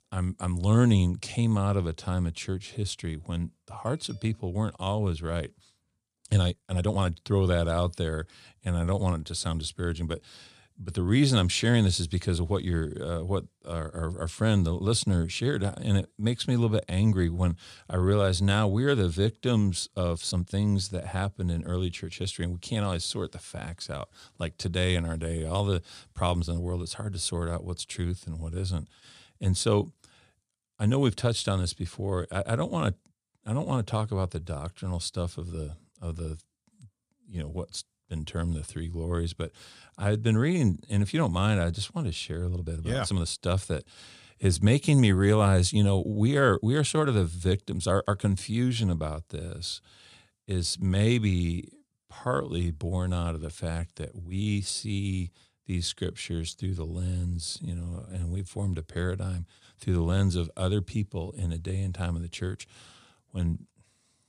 I'm, I'm learning, came out of a time of church history when the hearts of people weren't always right. And I and I don't want to throw that out there and I don't want it to sound disparaging but but the reason I'm sharing this is because of what your uh, what our, our, our friend the listener shared and it makes me a little bit angry when I realize now we are the victims of some things that happened in early church history and we can't always sort the facts out like today in our day all the problems in the world it's hard to sort out what's truth and what isn't and so I know we've touched on this before I, I don't want to I don't want to talk about the doctrinal stuff of the of the you know what's been termed the three glories, but I've been reading, and if you don't mind, I just want to share a little bit about some of the stuff that is making me realize, you know, we are we are sort of the victims. Our our confusion about this is maybe partly born out of the fact that we see these scriptures through the lens, you know, and we've formed a paradigm through the lens of other people in a day and time of the church when